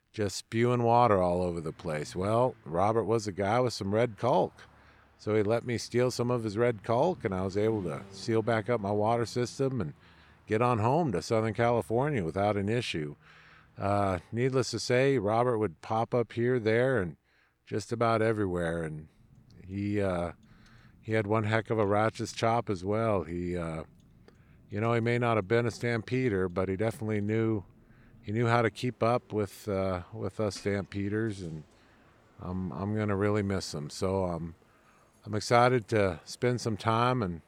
just spewing water all over the place. Well, Robert was a guy with some red caulk. So he let me steal some of his red caulk and I was able to seal back up my water system and get on home to Southern California without an issue. Uh, needless to say, Robert would pop up here, there, and just about everywhere. And he uh, he had one heck of a ratchet's chop as well. He, uh, You know, he may not have been a stampeder, but he definitely knew he knew how to keep up with, uh, with us Peters and I'm, I'm going to really miss him. So um, I'm excited to spend some time and